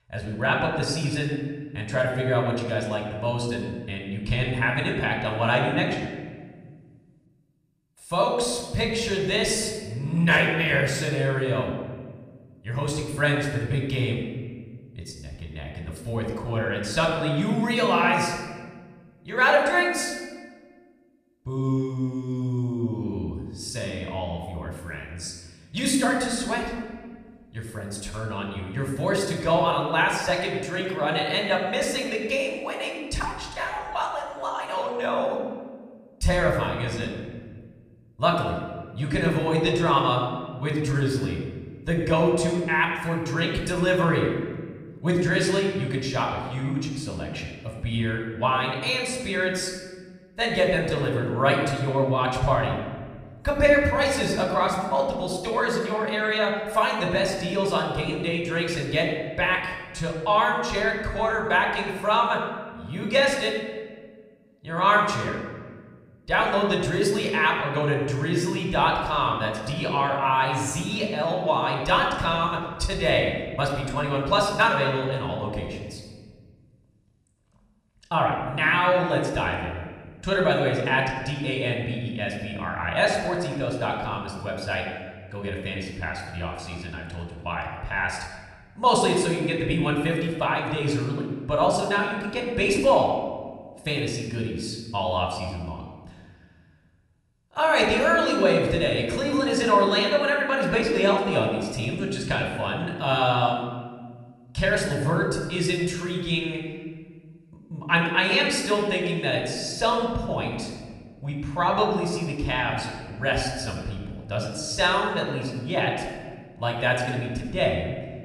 as we wrap up the season. And try to figure out what you guys like the most, and, and you can have an impact on what I do next year. Folks, picture this nightmare scenario. You're hosting friends for the big game, it's neck and neck in the fourth quarter, and suddenly you realize you're out of drinks. Boo, say all of your friends. You start to sweat. Your friends turn on you. You're forced to go on a last second drink run and end up missing the game winning touchdown while in line. Oh no. Terrifying, isn't it? Luckily, you can avoid the drama with Drizzly, the go to app for drink delivery. With Drizzly, you can shop a huge selection of beer, wine, and spirits, then get them delivered right to your watch party. Compare prices across multiple stores in your area. Find the best deals on game day drinks and get back to armchair quarterbacking from, you guessed it, your armchair. Download the Drizzly app or go to drizzly.com. That's D R I Z L Y.com today. Must be 21 plus, not available in all locations. All right, now let's dive in. Twitter, by the way, is at D-A-N-B-E-S-B-R-I-S. Sportsethos.com is the website. Go get a fantasy pass for the offseason. I've told you why in the past. Mostly it's so you can get the B 150 five days early, but also now you can get baseball fantasy goodies all off offseason long. All right, the early wave today. Cleveland is in Orlando, and everybody's basically healthy on these teams, which is kind of fun. Um Karis Levert is intriguing. I'm. I am still thinking that at some point we probably see the Cavs rest some people. It doesn't sound at least yet like that's going to be today.